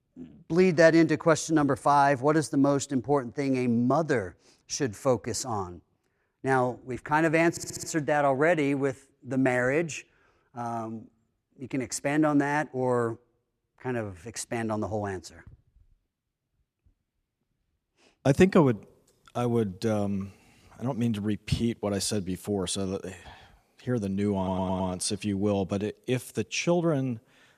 bleed that into question number five. What is the most important thing a mother should focus on? Now, we've kind of answered that already with the marriage. Um, you can expand on that or kind of expand on the whole answer i think i would i would um i don't mean to repeat what i said before so hear the nuance if you will but if the children